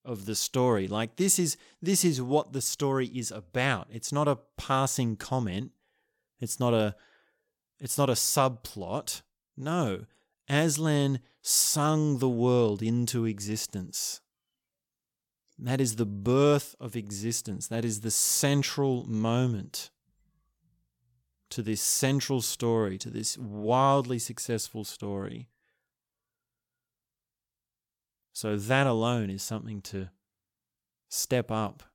of the story like this is this is what the story is about it's not a passing comment it's not a it's not a subplot no aslan sung the world into existence that is the birth of existence. That is the central moment to this central story, to this wildly successful story. So, that alone is something to step up